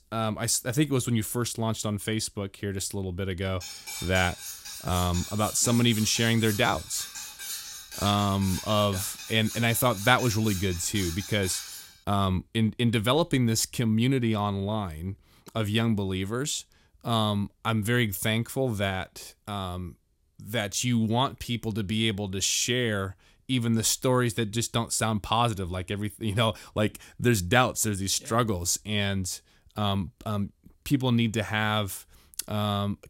um I, I think it was when you first launched on Facebook here just a little bit ago that um about yeah. someone even sharing their doubts um of yeah. and and I thought that was really good too because um in in developing this community online of young believers um I'm very thankful that um. That you want people to be able to share even the stories that just don't sound positive, like everything, you know, like there's doubts, there's these struggles, and um, um, people need to have um,